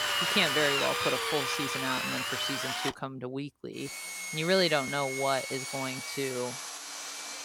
you can't very well put a full season out and then for season 2 come to weekly and you really don't know what is going to